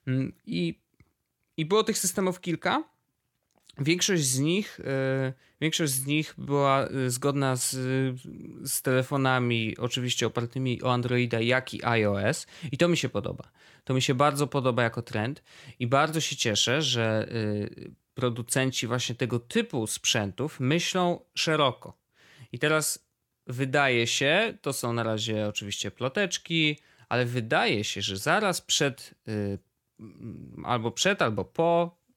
I, i było tych systemów kilka. Większość z, nich, y, większość z nich była zgodna z, z telefonami, oczywiście, opartymi o Androida, jak i iOS. I to mi się podoba. To mi się bardzo podoba jako trend. I bardzo się cieszę, że y, producenci właśnie tego typu sprzętów myślą szeroko. I teraz wydaje się to są na razie oczywiście ploteczki ale wydaje się, że zaraz przed y, albo przed, albo po